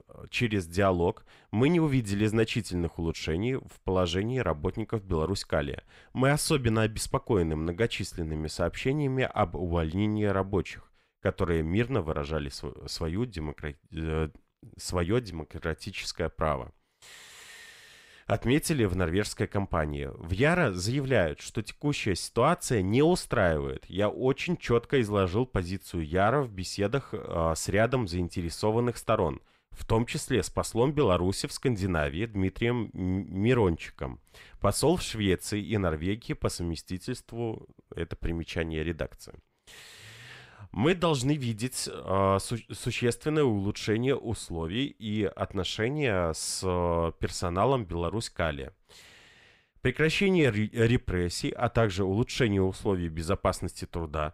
через диалог, мы не увидели значительных улучшений в положении работников Беларусь-Калия. Мы особенно обеспокоены многочисленными сообщениями об увольнении рабочих, которые мирно выражали свое, демократи... свое демократическое право. Отметили в норвежской компании. В Яро заявляют, что текущая ситуация не устраивает. Я очень четко изложил позицию Яро в беседах с рядом заинтересованных сторон, в том числе с послом Беларуси в Скандинавии Дмитрием Мирончиком, посол в Швеции и Норвегии по совместительству. Это примечание редакции. Мы должны видеть существенное улучшение условий и отношения с персоналом Беларусь-Калия. Прекращение репрессий, а также улучшение условий безопасности труда,